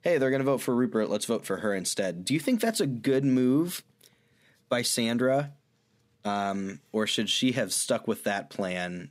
hey, they're going to vote for Rupert. Let's vote for her instead. Do you think that's a good move by Sandra? Um, or should she have stuck with that plan